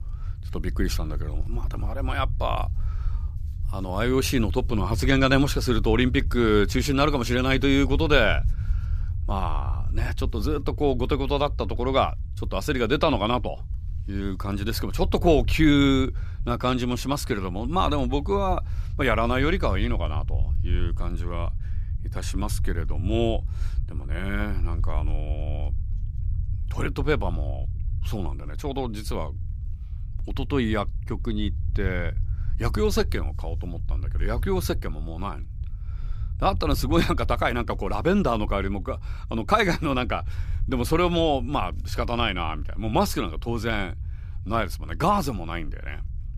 ちょっっとびっくりしたんだけど、まあ、でもあれもやっぱあの IOC のトップの発言がねもしかするとオリンピック中止になるかもしれないということでまあねちょっとずっとこう後手後手だったところがちょっと焦りが出たのかなという感じですけどちょっとこう急な感じもしますけれどもまあでも僕はやらないよりかはいいのかなという感じはいたしますけれどもでもねなんかあのトイレットペーパーもそうなんでねちょうど実は。一昨日薬局に行って薬用石鹸を買おうと思ったんだけど薬用石鹸ももうないだあったらすごいなんか高いなんかこうラベンダーの香りもかあの海外のなんかでもそれもまあ仕方ないなみたいなもうマスクなんか当然ないですもんねガーゼもないんだよ